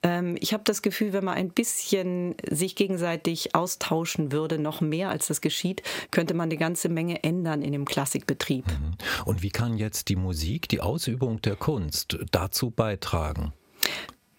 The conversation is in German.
ich habe das Gefühl, wenn man ein bisschen sich gegenseitig austauschen würde, noch mehr als das geschieht, könnte man die ganze Menge ändern in dem Klassikbetrieb. Und wie kann jetzt die Musik, die Ausübung der Kunst dazu beitragen?